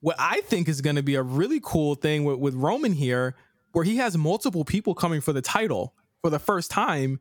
what I think is going to be a really cool thing with, with Roman here, where he has multiple people coming for the title for the first time